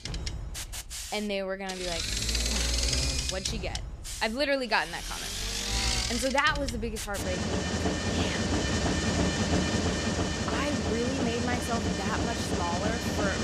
me, and they were going to be like, oh, "What'd she get?" I've literally gotten that comment before. Wow! And so that was the biggest heartbreak because I was like, "Damn!" Like, I really made myself that much smaller for